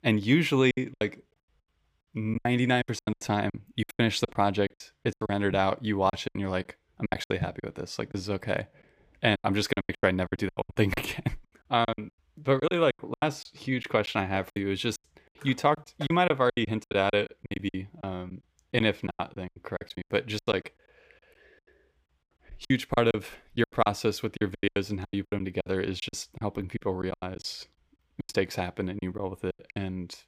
and usually like 99% of the time you finish the project, it's rendered out, you watch it and you're like I'm actually happy with this. Like this is okay. And I'm just going to make sure I never do that one thing again. Um but really like last huge question I have for you is just you talked you might have already hinted at it maybe um and if not then correct me but just like huge part of your process with your videos and how you put them together is just helping people realize mistakes happen and you roll with it and